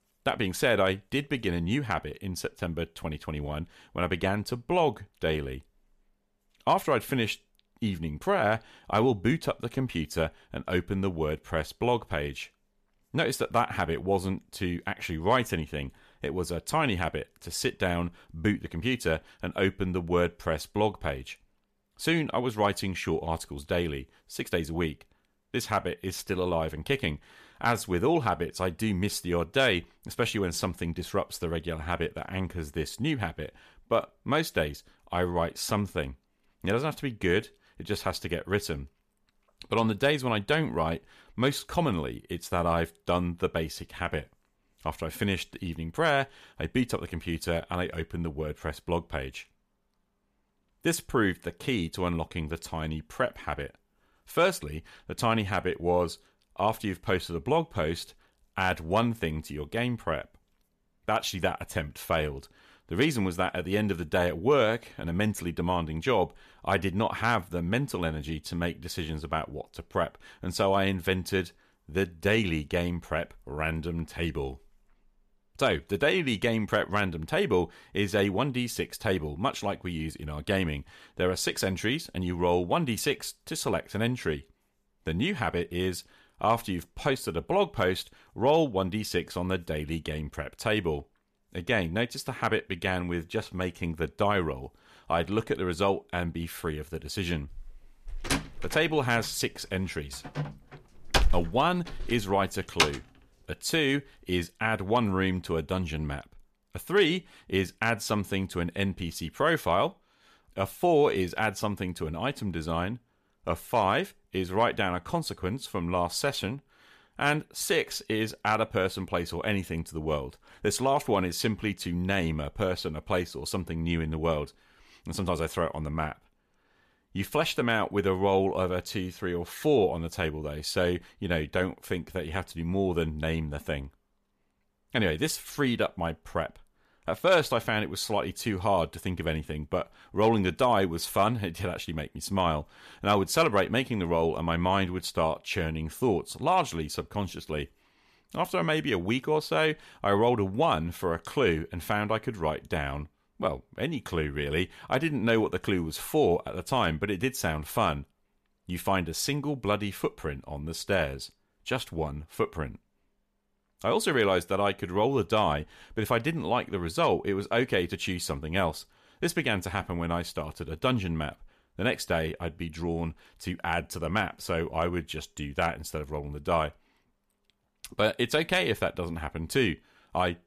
That being said, I did begin a new habit in September 2021 when I began to blog daily. After I'd finished evening prayer, I will boot up the computer and open the WordPress blog page. Notice that that habit wasn't to actually write anything. It was a tiny habit to sit down, boot the computer, and open the WordPress blog page. Soon I was writing short articles daily, six days a week. This habit is still alive and kicking. As with all habits, I do miss the odd day, especially when something disrupts the regular habit that anchors this new habit. But most days, I write something. It doesn't have to be good, it just has to get written. But on the days when I don't write, most commonly it's that I've done the basic habit. After I finished the evening prayer, I beat up the computer and I opened the WordPress blog page. This proved the key to unlocking the tiny prep habit. Firstly, the tiny habit was after you've posted a blog post, add one thing to your game prep. Actually, that attempt failed. The reason was that at the end of the day at work and a mentally demanding job, I did not have the mental energy to make decisions about what to prep, and so I invented the daily game prep random table. So, the daily game prep random table is a 1d6 table, much like we use in our gaming. There are 6 entries, and you roll 1d6 to select an entry. The new habit is after you've posted a blog post, roll 1d6 on the daily game prep table. Again, notice the habit began with just making the die roll. I'd look at the result and be free of the decision. The table has 6 entries. A 1 is write a clue. A 2 is add one room to a dungeon map. A 3 is add something to an NPC profile. A 4 is add something to an item design. A 5 is write down a consequence from last session. And 6 is add a person, place, or anything to the world. This last one is simply to name a person, a place, or something new in the world. And sometimes I throw it on the map. You flesh them out with a roll of a 2, 3 or 4 on the table though, so, you know, don't think that you have to do more than name the thing. Anyway, this freed up my prep. At first I found it was slightly too hard to think of anything, but rolling the die was fun. It did actually make me smile. And I would celebrate making the roll and my mind would start churning thoughts, largely subconsciously. After maybe a week or so, I rolled a 1 for a clue and found I could write down. Well, any clue really. I didn't know what the clue was for at the time, but it did sound fun. You find a single bloody footprint on the stairs, just one footprint. I also realized that I could roll the die, but if I didn't like the result, it was okay to choose something else. This began to happen when I started a dungeon map. The next day I'd be drawn to add to the map, so I would just do that instead of rolling the die. But it's okay if that doesn't happen too. I